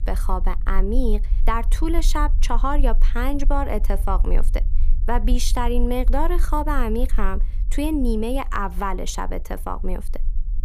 به خواب عمیق در طول شب چهار یا پنج بار اتفاق میفته و بیشترین مقدار خواب عمیق هم توی نیمه اول شب اتفاق میفته.